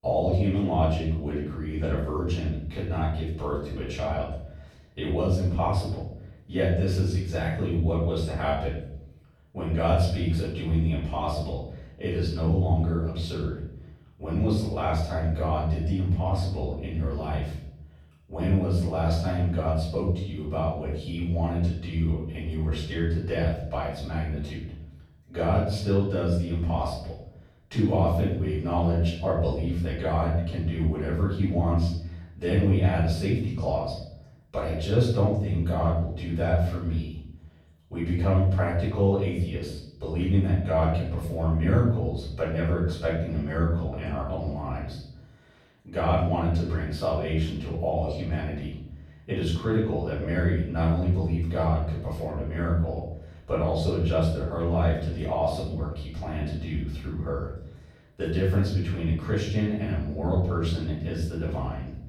All human logic would agree that a virgin could not give birth to a child. It was impossible, yet, this is exactly what was to happen. When God speaks of doing the impossible, it is no longer absurd. When was the last time God did the impossible in your life? When was the last time God spoke to you about what He wanted to do and you were scared to death by its magnitude? God still does the impossible. Too often we acknowledge our belief that God can do whatever He wants, then we add a safety clause. But I just don't think God will do that for me. We become practical atheists, believing that God can perform miracles but never expecting a miracle in our own lives. God wanted to bring salvation to all humanity. It is critical that Mary not only believed God could perform a miracle, but also adjusted her life to the awesome work He planned to do through her. The difference between a Christian and a moral person is the divine.